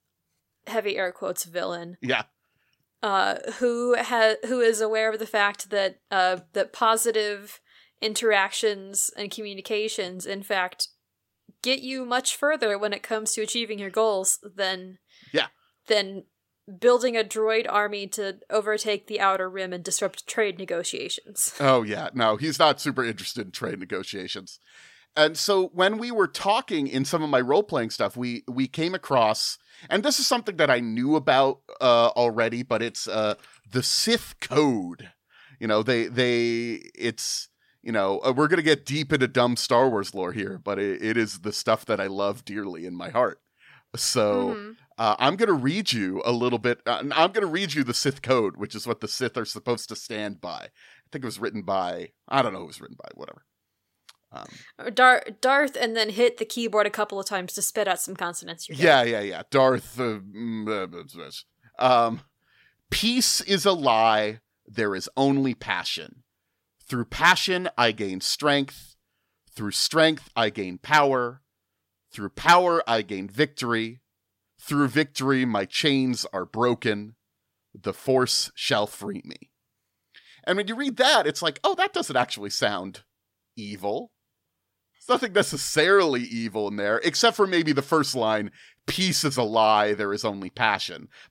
Heavy air quotes villain. Yeah uh who has who is aware of the fact that uh that positive interactions and communications in fact get you much further when it comes to achieving your goals than yeah than building a droid army to overtake the outer rim and disrupt trade negotiations oh yeah no he's not super interested in trade negotiations and so when we were talking in some of my role playing stuff, we, we came across, and this is something that I knew about uh, already, but it's uh, the Sith Code. You know, they they it's you know we're gonna get deep into dumb Star Wars lore here, but it, it is the stuff that I love dearly in my heart. So mm-hmm. uh, I'm gonna read you a little bit. Uh, I'm gonna read you the Sith Code, which is what the Sith are supposed to stand by. I think it was written by I don't know who it was written by, whatever. Um, Dar- Darth and then hit the keyboard a couple of times to spit out some consonants. You're yeah, getting. yeah, yeah. Darth. Uh, um, Peace is a lie. There is only passion. Through passion, I gain strength. Through strength, I gain power. Through power, I gain victory. Through victory, my chains are broken. The force shall free me. And when you read that, it's like, oh, that doesn't actually sound evil. Nothing necessarily evil in there, except for maybe the first line: "Peace is a lie. There is only passion."